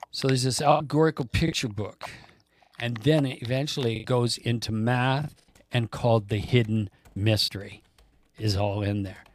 so there's this allegorical picture book and then eventually it goes into math and called the hidden mystery is all in there